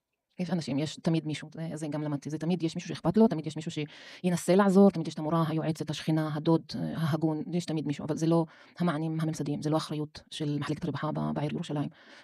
יש אנשים, יש תמיד מישהו, זה, זה גם למדתי, זה תמיד יש מישהו שאכפת לו, תמיד יש מישהו שינסה לעזור, תמיד יש את המורה, היועצת, השכינה, הדוד ההגון, יש תמיד מישהו, אבל זה לא המענים הממסדיים, זה לא אחריות של מחלקת הרווחה בעיר ירושלים.